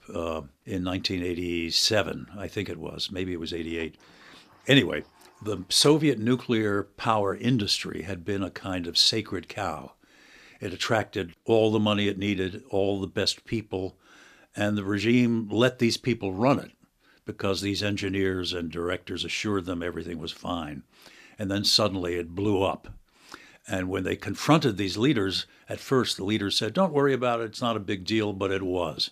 uh, in 1987, I think it was. Maybe it was 88. Anyway, the Soviet nuclear power industry had been a kind of sacred cow. It attracted all the money it needed, all the best people, and the regime let these people run it because these engineers and directors assured them everything was fine. And then suddenly it blew up. And when they confronted these leaders, at first the leaders said, Don't worry about it, it's not a big deal, but it was.